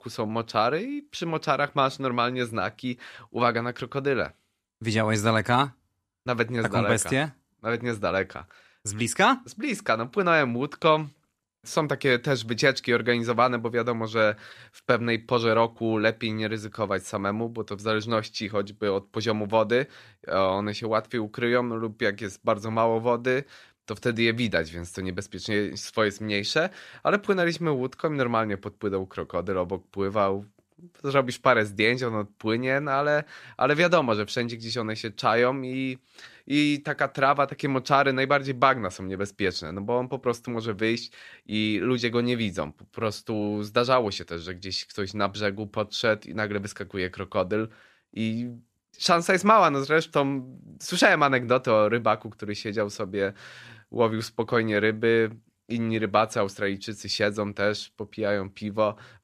są moczary i przy moczarach masz normalnie znaki, uwaga na krokodyle. Widziałeś z daleka? Nawet nie Taką z daleka. Bestię? Nawet nie z daleka. Z bliska? Z bliska, no płynąłem łódką. Są takie też wycieczki organizowane, bo wiadomo, że w pewnej porze roku lepiej nie ryzykować samemu, bo to w zależności choćby od poziomu wody, one się łatwiej ukryją, lub jak jest bardzo mało wody, to wtedy je widać, więc to niebezpieczeństwo jest mniejsze. Ale płynęliśmy łódką i normalnie podpływał krokodyl, obok pływał. Zrobisz parę zdjęć, on odpłynie, no ale, ale wiadomo, że wszędzie gdzieś one się czają, i, i taka trawa, takie moczary, najbardziej bagna są niebezpieczne, no bo on po prostu może wyjść i ludzie go nie widzą. Po prostu zdarzało się też, że gdzieś ktoś na brzegu podszedł i nagle wyskakuje krokodyl, i szansa jest mała. no Zresztą słyszałem anegdotę o rybaku, który siedział sobie, łowił spokojnie ryby. Inni rybacy, Australijczycy siedzą też, popijają piwo